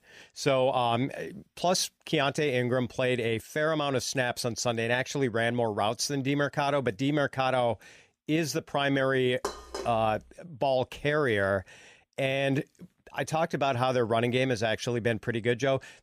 So, um, plus, Keontae Ingram played a fair amount of snaps on Sunday and actually ran more routes than Di Mercado. But Di Mercado is the primary uh, ball carrier. And I talked about how their running game has actually been pretty good, Joe.